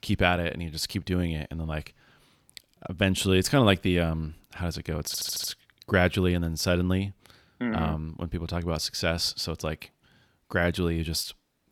keep at it and you just keep doing it and then like eventually it's kind of like the um how does it go it's gradually and then suddenly mm-hmm. um when people talk about success so it's like gradually you just